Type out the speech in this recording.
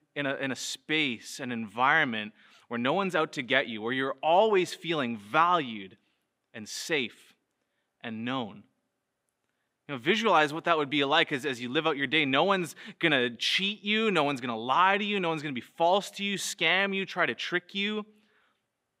in a, in a space, an environment. Where no one's out to get you, where you're always feeling valued and safe and known. You know, visualize what that would be like as, as you live out your day. No one's gonna cheat you, no one's gonna lie to you, no one's gonna be false to you, scam you, try to trick you.